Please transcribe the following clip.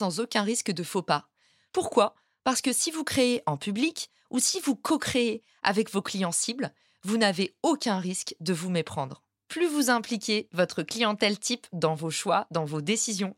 aucun risque de faux pas. Pourquoi parce que si vous créez en public ou si vous co-créez avec vos clients cibles, vous n'avez aucun risque de vous méprendre. Plus vous impliquez votre clientèle type dans vos choix, dans vos décisions